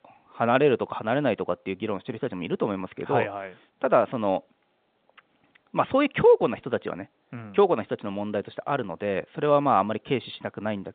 離れるとか離れないとかっていう議論をしている人たちもいると思いますけど、はいはい、ただそ,の、まあ、そういう強固な人たちはね強固な人たちの問題としてあるのでそれはまあ,あまり軽視したくないんだ